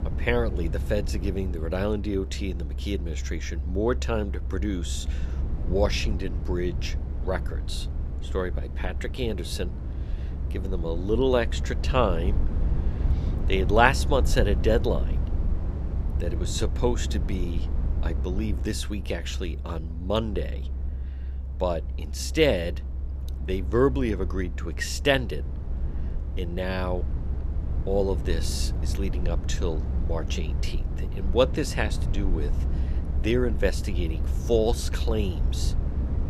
apparently the feds are giving the rhode island dot and the mckee administration more time to produce washington bridge records story by patrick anderson giving them a little extra time they had last month set a deadline that it was supposed to be i believe this week actually on monday but instead they verbally have agreed to extend it and now all of this is leading up till march 18th and what this has to do with they're investigating false claims